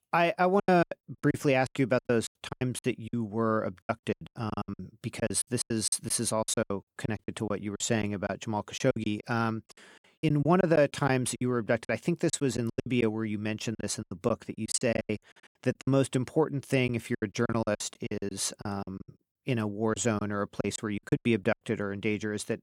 I, I want to briefly ask you about those times that you were abducted, um, because this is this is also connected to what you were saying about Jamal Khashoggi. Um, in one of the times that you were abducted, I think this was in Libya, where you mentioned this in the book. That you say that the most important thing, if you're a journalist, is um, in a war zone or a place where you could be abducted or in danger, is that